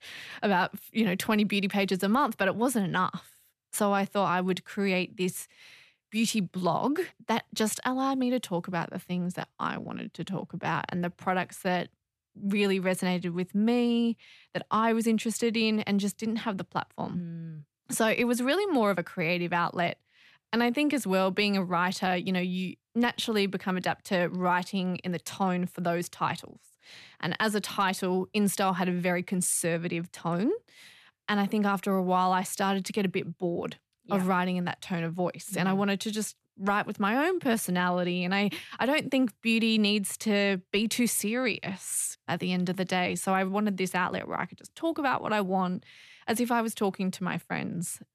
about you know 20 beauty pages a month but it wasn't enough so I thought I would create this beauty blog that just allowed me to talk about the things that I wanted to talk about and the products that really resonated with me that I was interested in and just didn't have the platform. Mm. So it was really more of a creative outlet. And I think as well being a writer, you know, you naturally become adept to writing in the tone for those titles. And as a title, InStyle had a very conservative tone, and I think after a while I started to get a bit bored yeah. of writing in that tone of voice. Mm-hmm. And I wanted to just write with my own personality and I I don't think beauty needs to be too serious at the end of the day so i wanted this outlet where i could just talk about what i want as if i was talking to my friends